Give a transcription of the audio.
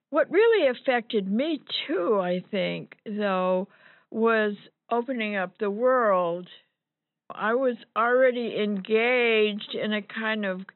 What really affected me too, I think, though, was. Opening up the world, I was already engaged in a kind of